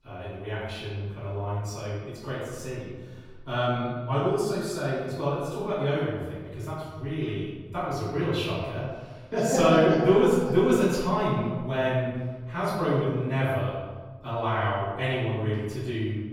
uh, in the reaction kind of line so it's great to see um i'd also say as well let's talk about the o-ring thing because that's really that was a real shocker so there was there was a time when hasbro would never allow anyone really to do